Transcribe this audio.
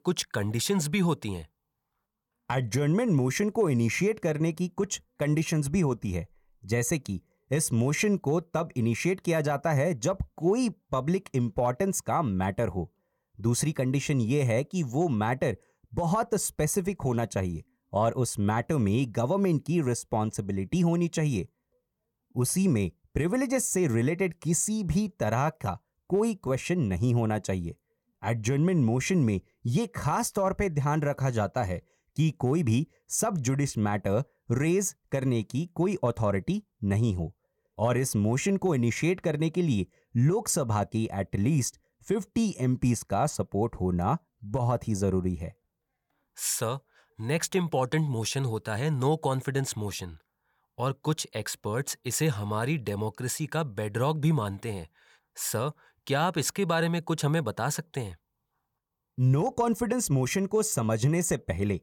कुछ कंडीशंस भी होती हैं? एडजर्नमेंट मोशन को इनिशिएट करने की कुछ कंडीशंस भी होती है जैसे इंपॉर्टेंस का मैटर हो दूसरी कंडीशन यह है कि वो मैटर बहुत स्पेसिफिक होना चाहिए और उस मैटर में गवर्नमेंट की रिस्पॉन्सिबिलिटी होनी चाहिए उसी में प्रिविलेजेस से रिलेटेड किसी भी तरह का कोई क्वेश्चन नहीं होना चाहिए एडजर्नमेंट मोशन में यह खास तौर पे ध्यान रखा जाता है कि कोई भी सब जुडिस मैटर रेज करने की कोई अथॉरिटी नहीं हो और इस मोशन को इनिशिएट करने के लिए लोकसभा के एट लीस्ट 50 एमपीस का सपोर्ट होना बहुत ही जरूरी है सर नेक्स्ट इंपॉर्टेंट मोशन होता है नो कॉन्फिडेंस मोशन और कुछ एक्सपर्ट्स इसे हमारी डेमोक्रेसी का बेडरॉक भी मानते हैं सर क्या आप इसके बारे में कुछ हमें बता सकते हैं नो कॉन्फिडेंस मोशन को समझने से पहले